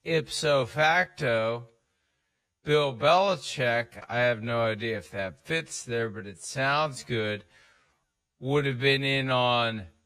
ipso facto, Bill Belichick, I have no idea if that fits there, but it sounds good, would have been in on